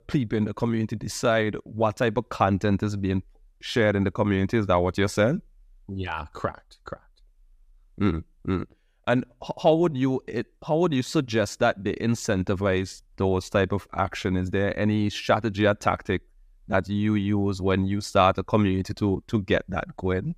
people in the community decide what type of content is being shared in the community is that what you're saying yeah cracked cracked mm-hmm. and how would you it how would you suggest that they incentivize those type of action is there any strategy or tactic that you use when you start a community to to get that going